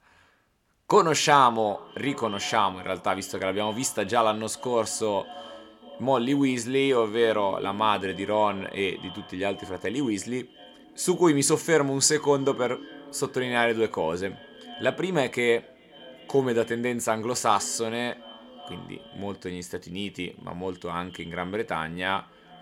conosciamo, riconosciamo in realtà visto che l'abbiamo vista già l'anno scorso Molly Weasley, ovvero la madre di Ron e di tutti gli altri fratelli Weasley su cui mi soffermo un secondo per sottolineare due cose. La prima è che, come da tendenza anglosassone, quindi molto negli Stati Uniti, ma molto anche in Gran Bretagna,